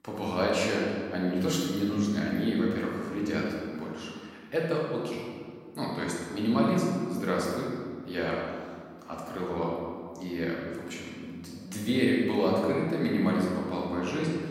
побогаче, они не то что не нужны, они, во-первых, вредят больше. Это окей. Ну, то есть минимализм, здравствуй, я открыл его, и, в общем, дверь была открыта, минимализм попал в мою жизнь,